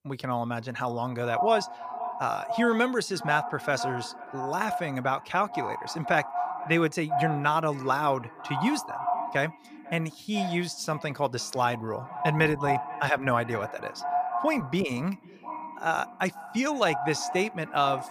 we can all imagine how long ago that was. uh, He remembers his math professors laughing about calculators. In fact, they would say, You're not allowed to use them. Okay. And he used something called the slide rule. Admittedly, I have no idea what that is. Point being, uh, I feel like this statement of